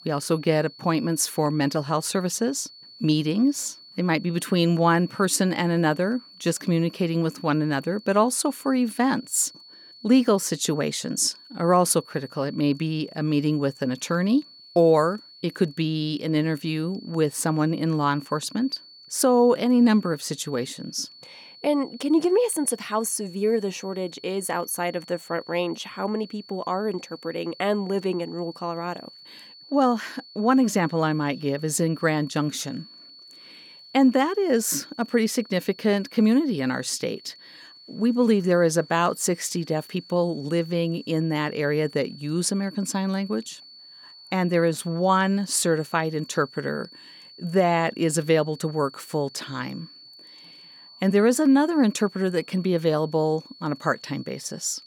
We also get appointments for mental health services, meetings. They might be between one person and another, just communicating with one another, but also for events. Legal situations are also critical. It may be a meeting with an attorney. Or it could be an interview with someone in law enforcement. So, any number of situations. And can you give me a sense of how severe the shortage is outside of the Front Range? How many people are interpreting and living in rural Colorado? Well, one example I might give is in Grand Junction. And that is a pretty significant community in our state. We believe there is about 60 deaf people living in that area that use American Sign Language. And there is one certified interpreter that is available to work full time. And there is another interpreter that can be available on a part time basis.